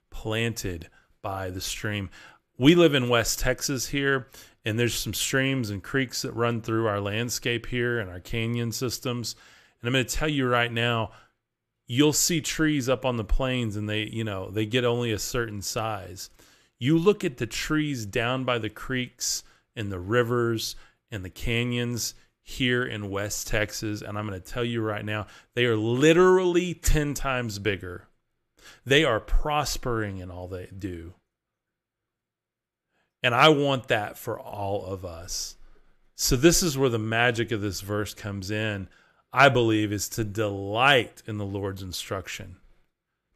planted by the stream? We live in West Texas here, and there's some streams and creeks that run through our landscape here and our canyon systems. And I'm gonna tell you right now, you'll see trees up on the plains, and they, you know, they get only a certain size. You look at the trees down by the creeks and the rivers and the canyons. Here in West Texas, and I'm going to tell you right now, they are literally 10 times bigger. They are prospering in all they do, and I want that for all of us. So, this is where the magic of this verse comes in, I believe, is to delight in the Lord's instruction,